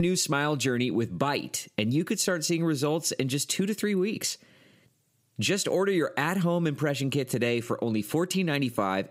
new smile journey with Bite, and you could start seeing results in just two to three weeks. Just order your at home impression kit today for only